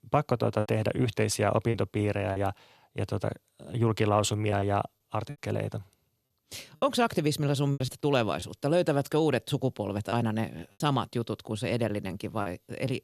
pakko tuota tehdä yhteisiä opintopiirejä ja, ja tuota julkilausumia ja artikkeleita. Onko aktivismilla sun mielestä tulevaisuutta? Löytävätkö uudet sukupolvet aina ne samat jutut kuin se edellinenkin vai? Eli